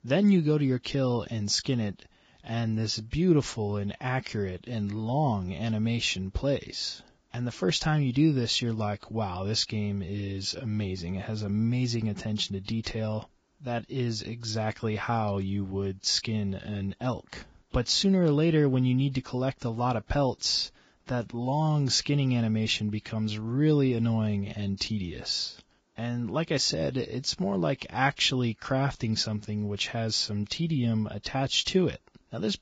Then you go to your kill and skin it and this beautiful and accurate and long animation plays. And the first time you do this, you're like, wow, this game is amazing. It has amazing attention to detail. That is exactly how you would skin an elk. But sooner or later, when you need to collect a lot of pelts, that long skinning animation becomes really annoying and tedious. And like I said, it's more like actually crafting something which has some tedium attached to it. Now, this